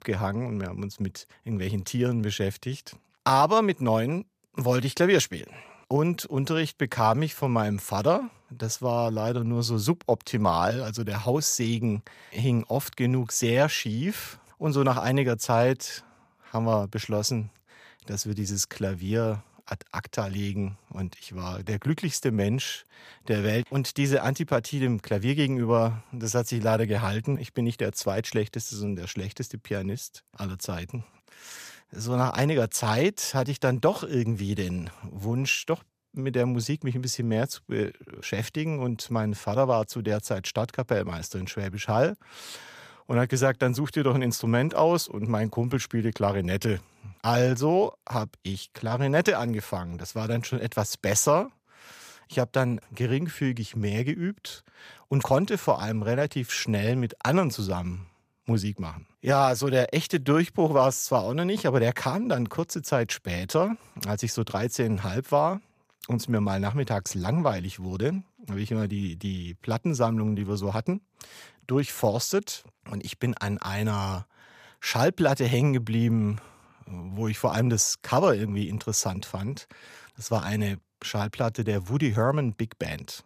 und wir haben uns mit irgendwelchen Tieren beschäftigt. Aber mit neun wollte ich Klavier spielen. Und Unterricht bekam ich von meinem Vater. Das war leider nur so suboptimal. Also der Haussegen hing oft genug sehr schief. Und so nach einiger Zeit haben wir beschlossen, dass wir dieses Klavier ad acta legen. Und ich war der glücklichste Mensch der Welt. Und diese Antipathie dem Klavier gegenüber, das hat sich leider gehalten. Ich bin nicht der zweitschlechteste, sondern der schlechteste Pianist aller Zeiten. So nach einiger Zeit hatte ich dann doch irgendwie den Wunsch, doch mit der Musik mich ein bisschen mehr zu beschäftigen. Und mein Vater war zu der Zeit Stadtkapellmeister in Schwäbisch Hall und hat gesagt, dann such dir doch ein Instrument aus. Und mein Kumpel spielte Klarinette. Also habe ich Klarinette angefangen. Das war dann schon etwas besser. Ich habe dann geringfügig mehr geübt und konnte vor allem relativ schnell mit anderen zusammen. Musik machen. Ja, so der echte Durchbruch war es zwar auch noch nicht, aber der kam dann kurze Zeit später, als ich so halb war und es mir mal nachmittags langweilig wurde, habe ich immer die, die Plattensammlungen, die wir so hatten, durchforstet und ich bin an einer Schallplatte hängen geblieben, wo ich vor allem das Cover irgendwie interessant fand. Das war eine Schallplatte der Woody Herman Big Band